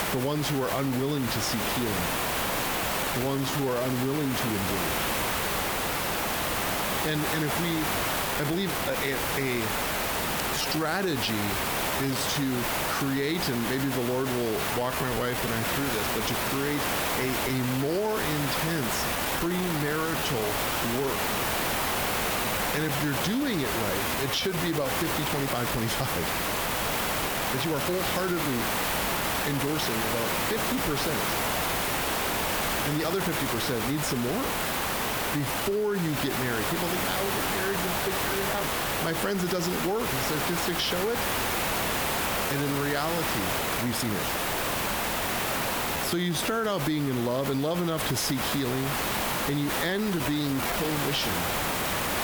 The ones who are unwilling to seek healing, the ones who are unwilling to engage. And, and if we, I believe a, a strategy is to create, and maybe the Lord will walk my wife and I through this, but to create a, a more intense premarital work. And if you're doing it right, it should be about 50, 25, 25, that you are wholeheartedly. Endorsing about 50%, and the other 50% need some work before you get married. People think, I will get married, we'll figure it out. My friends, it doesn't work. The statistics show it. And in reality, we've seen it. So you start out being in love, and love enough to seek healing, and you end being commissioned,